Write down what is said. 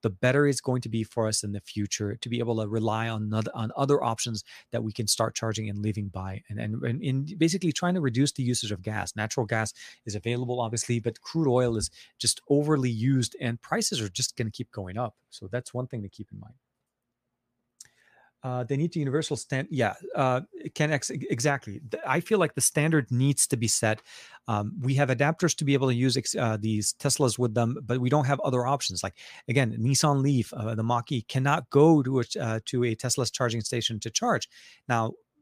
the better it's going to be for us in the future to be able to rely on other, on other options that we can start charging and living by. And in and, and basically trying to reduce the usage of gas. Natural gas is available, obviously, but crude oil is just overly used and prices are just going to keep going up. So that's one thing to keep in mind. Uh, they need to the universal stand yeah uh can ex- exactly i feel like the standard needs to be set um, we have adapters to be able to use ex- uh, these teslas with them but we don't have other options like again nissan leaf uh, the maki cannot go to a, uh, to a tesla's charging station to charge now